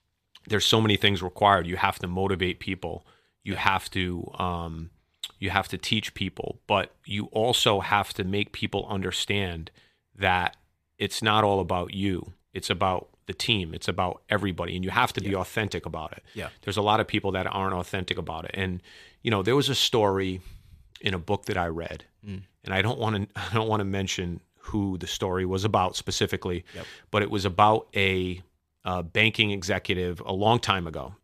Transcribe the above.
there's so many things required you have to motivate people you yeah. have to um you have to teach people, but you also have to make people understand that it's not all about you. It's about the team. It's about everybody, and you have to be yeah. authentic about it. Yeah. there's a lot of people that aren't authentic about it. And you know, there was a story in a book that I read, mm. and I don't want to I don't want to mention who the story was about specifically, yep. but it was about a, a banking executive a long time ago.